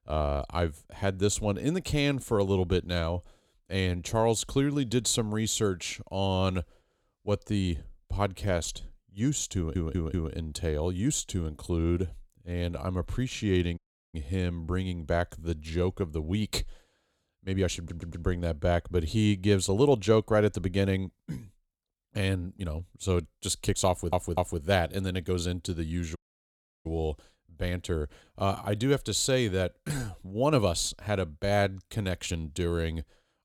I've had this one in the can for a little bit now. And Charles clearly did some research on what the podcast used to entail, used to include. And I'm appreciating him bringing back the joke of the week. Maybe I should bring that back. But he gives a little joke right at the beginning. And, you know, so it just kicks off with that. And then it goes into the usual banter. Uh, I do have to say that one of us had a bad connection during.